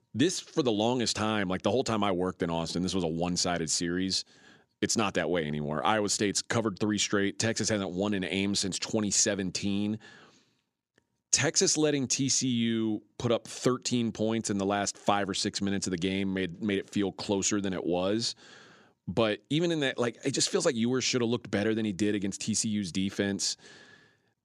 This for the longest time, like the whole time I worked in Austin, this was a one-sided series. It's not that way anymore. Iowa State's covered three straight. Texas hasn't won an aim since 2017. Texas letting TCU put up 13 points in the last five or six minutes of the game made made it feel closer than it was. But even in that, like it just feels like Ewers should have looked better than he did against TCU's defense.